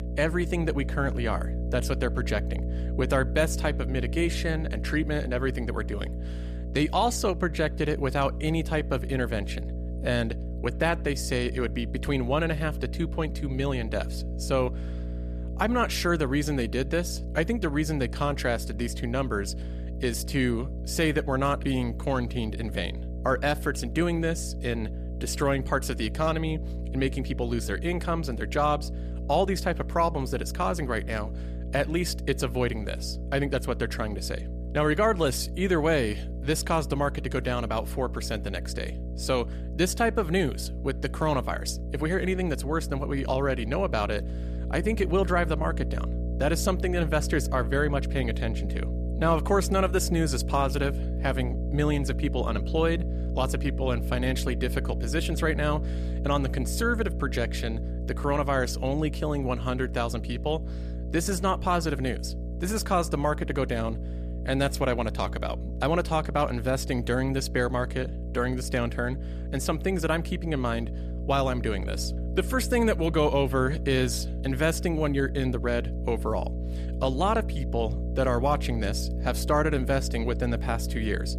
Everything that we currently are. That's what they're projecting with our best type of mitigation and treatment and everything that we're doing. They also projected it without any type of intervention. And with that, they say it would be between 1.5 to 2.2 million deaths. So I'm not sure the reason they did this. I think the reason they contrasted these two numbers is to say that we're not being quarantined in vain. Our efforts in doing this, in destroying parts of the economy, in making people lose their incomes and their jobs all these type of problems that it's causing right now at least it's avoiding this i think that's what they're trying to say now regardless either way this caused the market to go down about 4% the next day so this type of news with the coronavirus if we hear anything that's worse than what we already know about it i think it will drive the market down that is something that investors are very much paying attention to now, of course, none of this news is positive. Having millions of people unemployed, lots of people in financially difficult positions right now, and on the conservative projection, the coronavirus only killing 100,000 people, this is not positive news. This has caused the market to go down, and that's what I want to talk about. I want to talk about investing during this bear market, during this downturn, and some things that I'm keeping in mind while I'm doing this. The first thing that we'll go over is investing when you're in the red overall. A lot of people that are watching this have started investing within the past two years,